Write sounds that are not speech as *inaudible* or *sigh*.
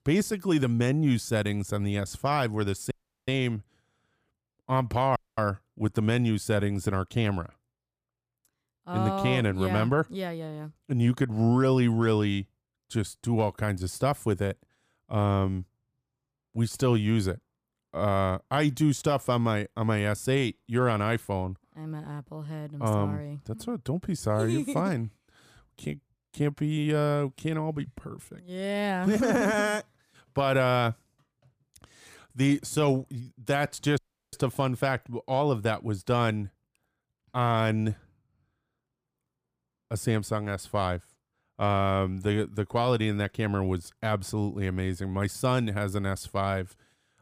basically the menu settings on the s5 were the same on par with the menu settings in our camera oh, in the Canon, yeah. remember? Yeah. Yeah. Yeah. And you could really, really just do all kinds of stuff with it. Um, we still use it. Uh, I do stuff on my, on my S8. You're on iPhone. I'm an Apple head. I'm um, sorry. That's what, don't be sorry. You're *laughs* fine. Can't, can't be, uh can't all be perfect. Yeah. *laughs* *laughs* but, uh, the so that's just a fun fact. All of that was done on a Samsung S5. Um, the The quality in that camera was absolutely amazing. My son has an S5